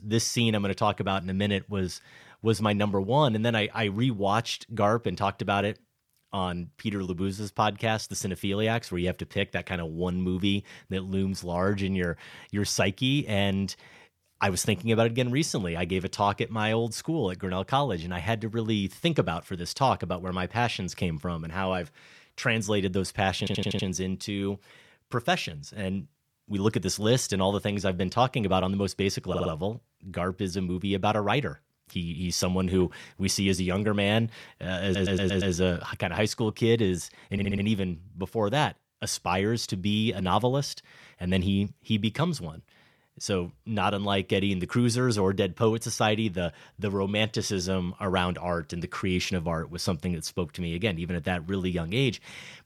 this scene I'm going to talk about in a minute was was my number one. And then I, I rewatched Garp and talked about it on Peter Labouze's podcast, The Cinephiliacs, where you have to pick that kind of one movie that looms large in your, your psyche. And I was thinking about it again recently. I gave a talk at my old school at Grinnell College, and I had to really think about for this talk about where my passions came from and how I've translated those passions into professions. And we look at this list and all the things I've been talking about on the most basic level Garp is a movie about a writer. He, he's someone who we see as a younger man, uh, as a kind of high school kid, is and even before that aspires to be a novelist, and then he he becomes one. So, not unlike Eddie and the Cruisers or Dead Poet Society, the the romanticism around art and the creation of art was something that spoke to me again, even at that really young age.